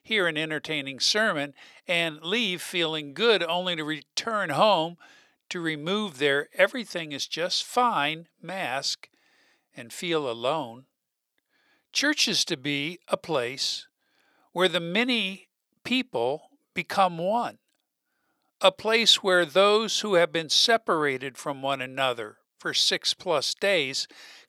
hear an entertaining sermon and leave feeling good only to return home to remove their everything is just fine mask and feel alone church is to be a place where the many people Become one, a place where those who have been separated from one another for six plus days